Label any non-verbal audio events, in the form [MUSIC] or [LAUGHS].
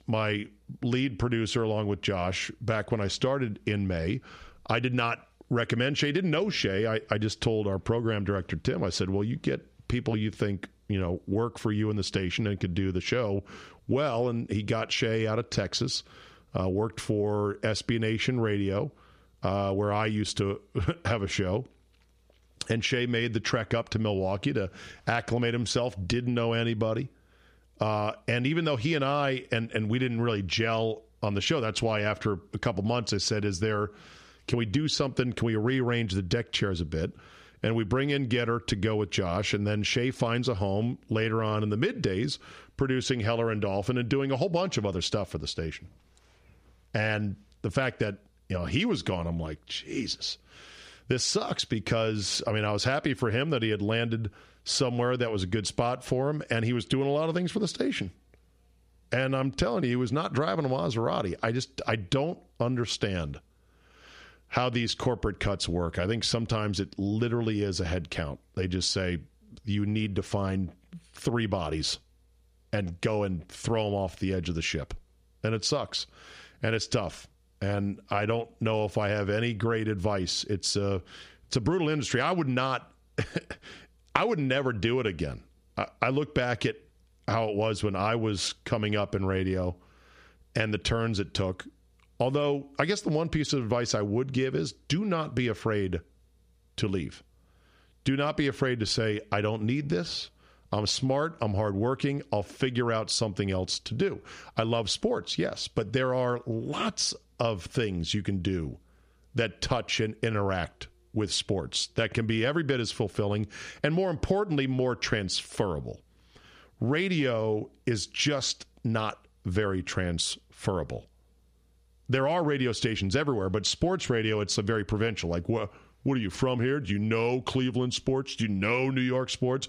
my lead producer along with Josh back when I started in May. I did not recommend Shay. Didn't know Shay. I, I just told our program director Tim. I said, "Well, you get people you think you know work for you in the station and could do the show." Well, and he got Shay out of Texas. Uh, worked for Espionation Radio, uh, where I used to [LAUGHS] have a show. And Shay made the trek up to Milwaukee to acclimate himself. Didn't know anybody, uh, and even though he and I and, and we didn't really gel on the show, that's why after a couple months, I said, "Is there? Can we do something? Can we rearrange the deck chairs a bit?" And we bring in Getter to go with Josh, and then Shay finds a home later on in the middays days. Producing Heller and Dolphin and doing a whole bunch of other stuff for the station. And the fact that you know he was gone, I'm like, Jesus. This sucks because I mean, I was happy for him that he had landed somewhere that was a good spot for him, and he was doing a lot of things for the station. And I'm telling you, he was not driving a Maserati. I just I don't understand how these corporate cuts work. I think sometimes it literally is a head count. They just say you need to find three bodies and go and throw them off the edge of the ship and it sucks and it's tough and i don't know if i have any great advice it's a it's a brutal industry i would not [LAUGHS] i would never do it again I, I look back at how it was when i was coming up in radio and the turns it took although i guess the one piece of advice i would give is do not be afraid to leave do not be afraid to say i don't need this I'm smart. I'm hardworking. I'll figure out something else to do. I love sports, yes, but there are lots of things you can do that touch and interact with sports that can be every bit as fulfilling and, more importantly, more transferable. Radio is just not very transferable. There are radio stations everywhere, but sports radio, it's a very provincial. Like, what? What are you from here? Do you know Cleveland sports? Do you know New York sports?